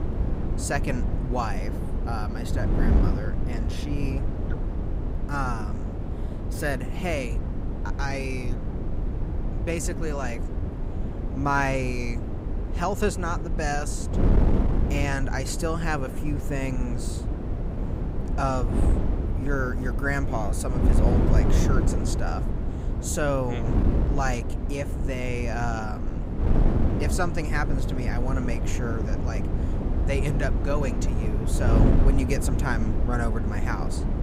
second wife uh my step grandmother and she um said hey i basically like my health is not the best and i still have a few things of your your grandpa some of his old like shirts and stuff so mm-hmm. like if they um if something happens to me i want to make sure that like they end up going to you so when you get some time run over to my house